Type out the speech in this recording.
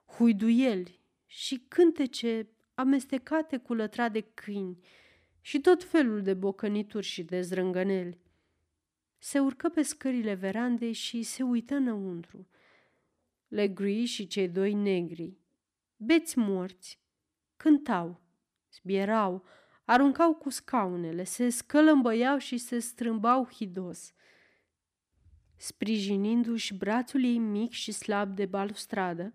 huiduieli și cântece amestecate cu lătra de câini și tot felul de bocănituri și de zrângăneli. Se urcă pe scările verandei și se uită înăuntru. Legri și cei doi negri. Beți morți! Cântau, zbierau, aruncau cu scaunele, se scălămbăiau și se strâmbau hidos, sprijinindu-și brațul ei mic și slab de balustradă,